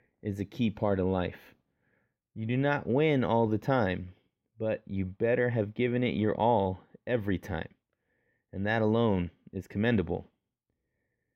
is a key part of life you do not win all the time, but you better have given it your all every time. and that alone is commendable.